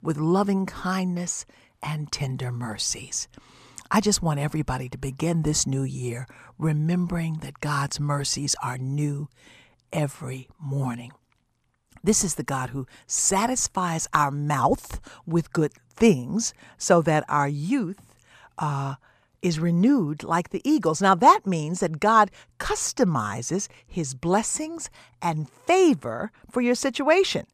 with loving kindness and tender mercies. I just want everybody to begin this new year remembering that God's mercies are new every morning. This is the God who satisfies our mouth with good things so that our youth uh, is renewed like the eagles. Now, that means that God customizes his blessings and favor for your situation.